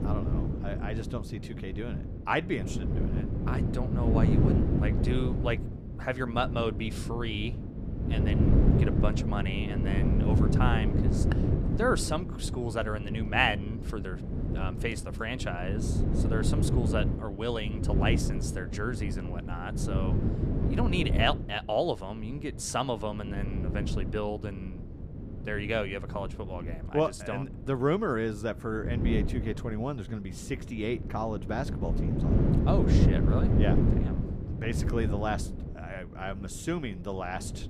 I don't know. I, I just don't see 2K doing it. I'd be interested in doing it. I don't know why you wouldn't. Like, do, like, have your Mutt Mode be free and then get a bunch of money and then over time, because there are some schools that are in the new Madden for their Face um, the Franchise. So there are some schools that are willing to license their jerseys and whatnot. So you don't need all of them. You can get some of them and then eventually build and... There you go. You have a college football game. Well, I just don't. The rumor is that for NBA 2K21, there's going to be 68 college basketball teams on it. Oh, shit. Really? Yeah. Damn. Basically, the last, I, I'm assuming the last